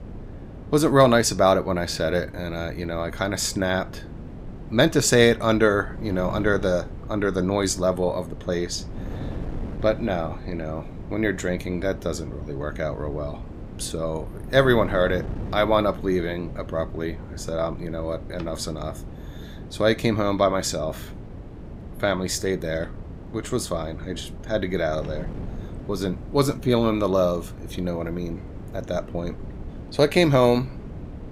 wasn't real nice about it when i said it and uh, you know i kind of snapped meant to say it under you know under the under the noise level of the place but no you know when you're drinking that doesn't really work out real well so everyone heard it i wound up leaving abruptly i said you know what enough's enough so i came home by myself family stayed there which was fine i just had to get out of there wasn't wasn't feeling the love if you know what i mean at that point so i came home